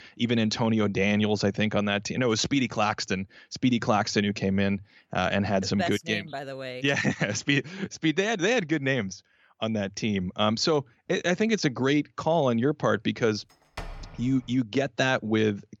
Even Antonio Daniels, I think, on that team. No, it was Speedy Claxton, Speedy Claxton, who came in uh, and had the some good name, games. By the way, yeah. Yeah, speed. Speed. They had they had good names on that team. Um. So it, I think it's a great call on your part because you you get that with